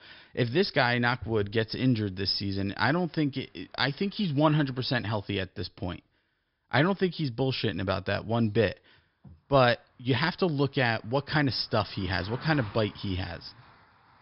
if this guy knockwood gets injured this season i don't think it, i think he's 100% healthy at this point i don't think he's bullshitting about that one bit but you have to look at what kind of stuff he has what kind of bite he has